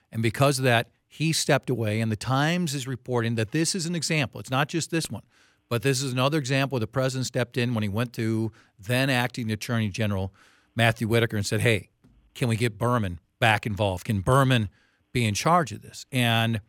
and because of that he stepped away and the times is reporting that this is an example it's not just this one but this is another example where the president stepped in when he went to then acting attorney general matthew whitaker and said hey can we get berman back involved can berman be in charge of this and